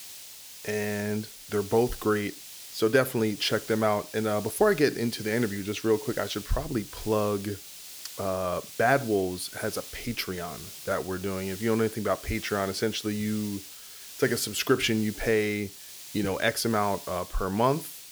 and they're both great. So definitely check them out. And uh, before I get into the interview, just real quick, I should probably plug. Uh, bad wolves has a patreon that we're doing if you don't know anything about patreon essentially you it's like a subscription you pay you know x amount uh, per month